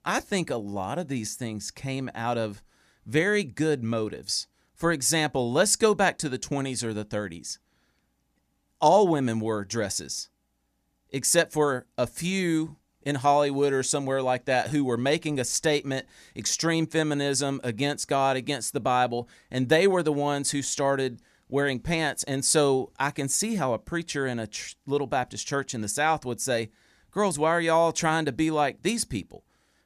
I think a lot of these things came out of very good motives. For example, let's go back to the 20s or the 30s. All women wore dresses, except for a few in Hollywood or somewhere like that who were making a statement extreme feminism against God, against the Bible. And they were the ones who started. Wearing pants. And so I can see how a preacher in a little Baptist church in the South would say, Girls, why are y'all trying to be like these people?